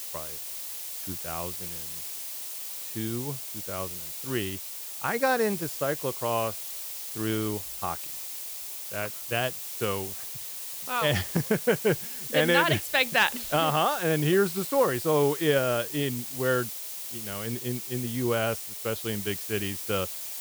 probably 2002 2003 I got into cyclocross through hockey that that so wow. and, and did not and, expect that uh-huh and here's the story so uh in where you know in in, in the U.S. especially in big cities to